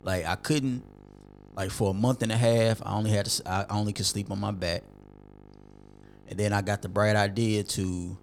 like i couldn't like for a month and a half i only had to i only could sleep on my back and then i got the bright idea to